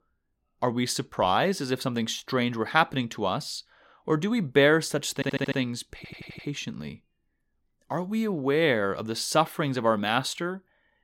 are we surprised as if something strange were happening to us, or do we bear such things patiently? Are we aware of the sufferings of our Master